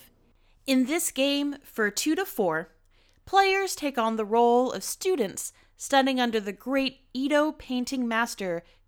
In this game, for two to four, players take on the role of students. Stunning under the great Edo painting master